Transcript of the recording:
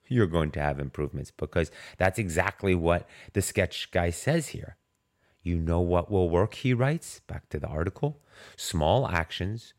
you're going to have improvements because that's exactly what the sketch guy says here you know what will work he writes back to the article small actions